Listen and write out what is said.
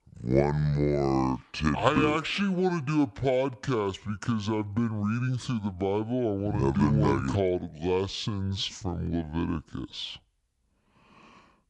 one more tidbit. I actually want to do a podcast because I've been reading through the Bible. I want Another to do nugget. one called Lessons from Leviticus.